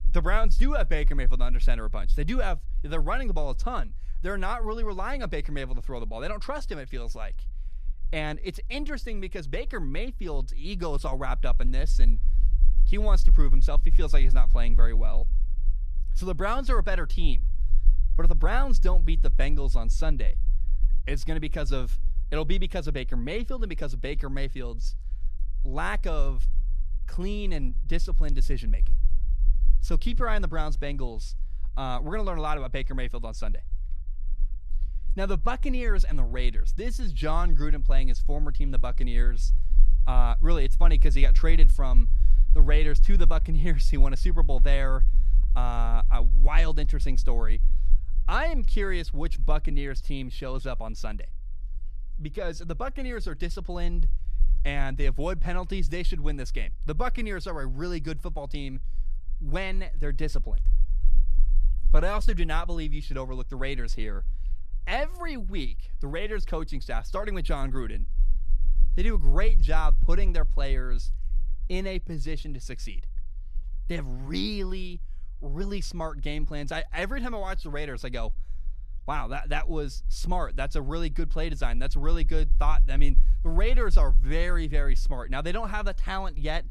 The Browns do have Baker Mayfield under center a bunch. They do have they're running the ball a ton. They're not really relying on Baker Mayfield to throw the ball. They don't trust him it feels like. And it's interesting because Baker Mayfield's ego is all wrapped up in this and he wants to prove himself. He feels like he's not playing very well. So the Browns are a better team. But if the Browns don't beat the Bengals on Sunday, it's going to be because of it'll be because of Baker Mayfield and because of Baker Mayfield's lack of clean and disciplined decision making. So, keep your eye on the Browns Bengals. Uh, we're going to learn a lot about Baker Mayfield on Sunday. Now, the Buccaneers and the Raiders. This is John Gruden playing his former team, the Buccaneers. Uh, really, it's funny because he got traded from the Raiders to the Buccaneers. He won a Super Bowl there. Uh, a wild, interesting story. I am curious which Buccaneers team shows up on Sunday. Because the Buccaneers are disciplined and they avoid penalties, they should win this game. The Buccaneers are a really good football team when they're disciplined. But I also do not believe you should overlook the Raiders here. Every week, the Raiders coaching staff, starting with John Gruden, they do a great job putting their players in a position to succeed. They have really really smart game plans. I, every time I watch the Raiders, I go, "Wow, that that was smart. That's a really good play design. That's a really good thought." I mean, the Raiders are very very smart. Now, they don't have the talent yet,